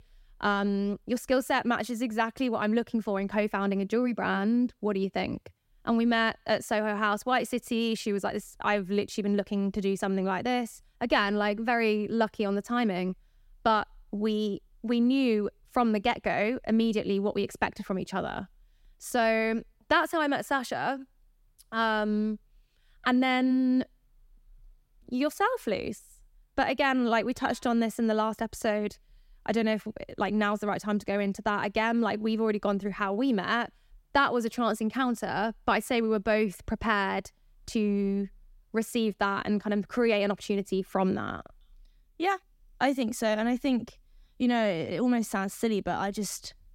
Um, your skill set matches exactly what I'm looking for in co-founding a jewelry brand. What do you think?" And we met at Soho House, White City. She was like, "This, I've literally been looking to do something like this. Again, like very lucky on the timing, but we we knew from the get go immediately what we expected from each other." so that's how i met sasha um, and then yourself luce but again like we touched on this in the last episode i don't know if like now's the right time to go into that again like we've already gone through how we met that was a chance encounter but i say we were both prepared to receive that and kind of create an opportunity from that yeah i think so and i think you know it almost sounds silly but i just